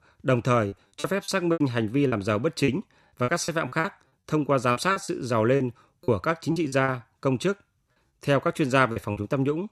đồng thời cho phép xác minh hành vi làm giàu bất chính và các sai phạm khác thông qua giám sát sự giàu lên của các chính trị gia, công chức. Theo các chuyên gia về phòng chống tham nhũng,